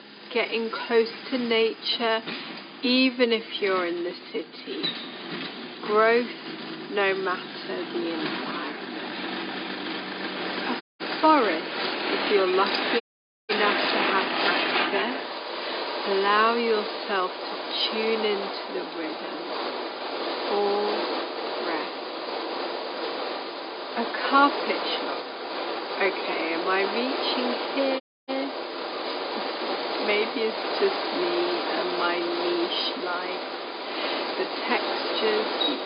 Getting close to nature, even if you're in the city. Growth, no matter the environment. A forest, if you're lucky enough to have access, allow yourself to tune into the rhythm for rest. A carpet shop. Okay, am I reaching here? Maybe it's just me and my niche likes. The textures, the